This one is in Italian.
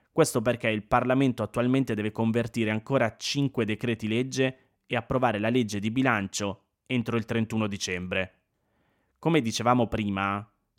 questo perché il Parlamento attualmente deve convertire ancora 5 decreti legge e approvare la legge di bilancio entro il 31 dicembre. Come dicevamo prima,